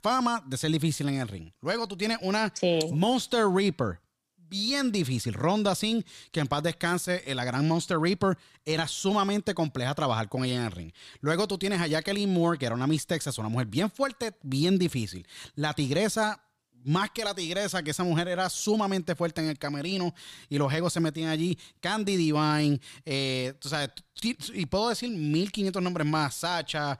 fama de ser difícil en el ring. Luego tú tienes una sí. Monster Reaper, bien difícil, ronda sin que en paz descanse en la Gran Monster Reaper. Era sumamente compleja trabajar con ella en el ring. Luego tú tienes a Jacqueline Moore, que era una Miss Texas, una mujer bien fuerte, bien difícil. La tigresa... Más que la tigresa, que esa mujer era sumamente fuerte en el camerino y los egos se metían allí. Candy Divine, eh, tú sabes, t- t- y puedo decir 1500 nombres más. Sacha,